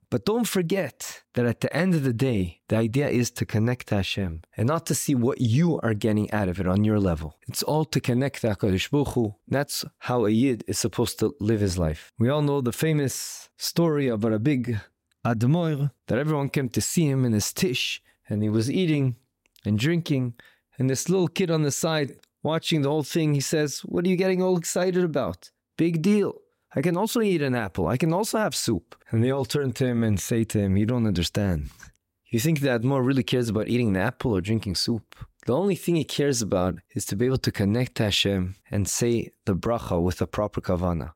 But don't forget that at the end of the day, the idea is to connect to Hashem and not to see what you are getting out of it on your level. It's all to connect that to Baruch That's how a Yid is supposed to live his life. We all know the famous story of a big Admoir that everyone came to see him in his tish and he was eating and drinking. And this little kid on the side watching the whole thing, he says, What are you getting all excited about? Big deal. I can also eat an apple. I can also have soup. And they all turn to him and say to him, You don't understand. You think that more really cares about eating an apple or drinking soup? The only thing he cares about is to be able to connect Hashem and say the Bracha with a proper Kavana.